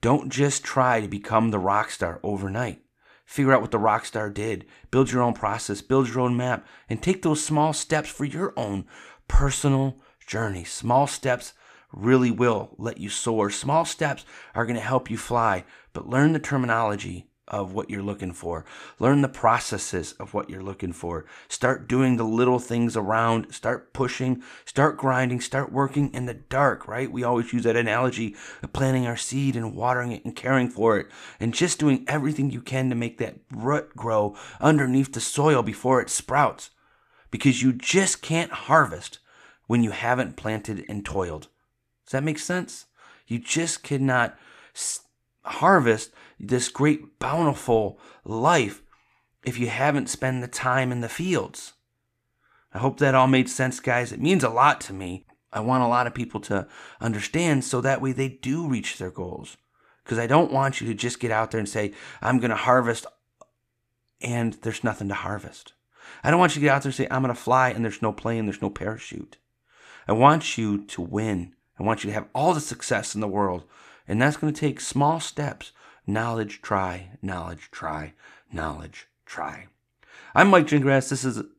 Don't just try to become the rock star overnight. Figure out what the rock star did. Build your own process. Build your own map. And take those small steps for your own personal journey. Small steps really will let you soar. Small steps are gonna help you fly. But learn the terminology. Of what you're looking for. Learn the processes of what you're looking for. Start doing the little things around. Start pushing. Start grinding. Start working in the dark, right? We always use that analogy of planting our seed and watering it and caring for it and just doing everything you can to make that root grow underneath the soil before it sprouts. Because you just can't harvest when you haven't planted and toiled. Does that make sense? You just cannot. St- Harvest this great, bountiful life if you haven't spent the time in the fields. I hope that all made sense, guys. It means a lot to me. I want a lot of people to understand so that way they do reach their goals. Because I don't want you to just get out there and say, I'm going to harvest and there's nothing to harvest. I don't want you to get out there and say, I'm going to fly and there's no plane, there's no parachute. I want you to win. I want you to have all the success in the world. And that's going to take small steps. Knowledge, try, knowledge, try, knowledge, try. I'm Mike Jingras. This is